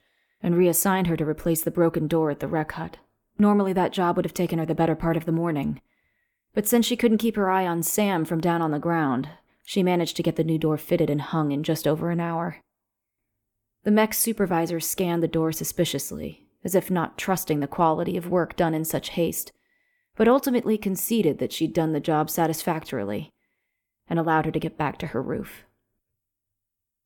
And reassigned her to replace the broken door at the wreck hut. Normally, that job would have taken her the better part of the morning, but since she couldn't keep her eye on Sam from down on the ground, she managed to get the new door fitted and hung in just over an hour. The mech supervisor scanned the door suspiciously, as if not trusting the quality of work done in such haste, but ultimately conceded that she'd done the job satisfactorily and allowed her to get back to her roof.